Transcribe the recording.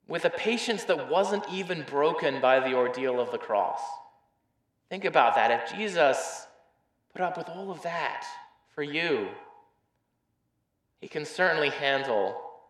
With a patience that wasn't even broken by the ordeal of the cross. Think about that. If Jesus put up with all of that for you, he can certainly handle